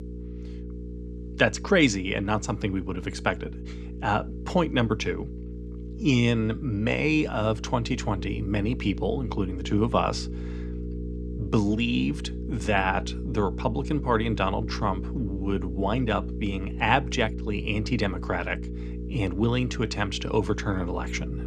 That's crazy and not something we would have expected. Uh, point number two in May of 2020, many people, including the two of us, believed that the republican party and donald trump would wind up being abjectly anti-democratic and willing to attempt to overturn an election.